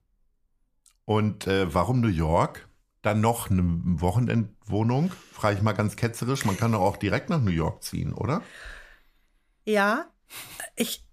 Und äh, warum New York? Dann noch eine Wochenendwohnung, frage ich mal ganz ketzerisch. Man kann doch auch direkt nach New York ziehen, oder? Ja, ich,